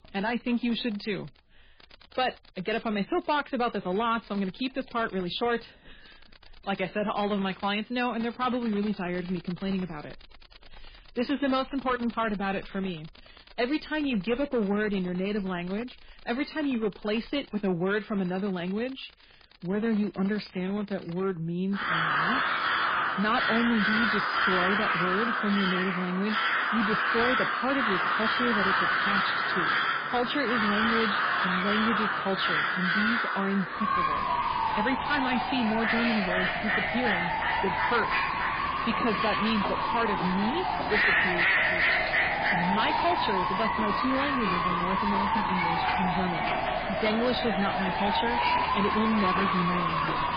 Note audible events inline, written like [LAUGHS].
and I think you should too. But I get up on my soapbox about this a lot, so I'm going to keep this part really short. [LAUGHS] Like I said, all of my clients know, and they're probably really tired of me complaining about it. This is the most important part about it for me. Every time you give up a word in your native language, every time you replace it with a word from another language, whether you understand what that word means or not, not only do you destroy that word from your native language, you destroy the part of your culture that it's attached to. Culture is language, and language is culture, and these are inseparable. Every time I see more German words disappearing, it hurts because that means that part of me disappears too. And my cultures, thus my two languages, are North American English and German. Denglish is not my culture and it will never be my language.